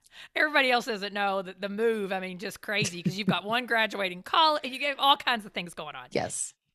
everybody else doesn't know that the move i mean just crazy because you've got one graduating call and you have all kinds of things going on yes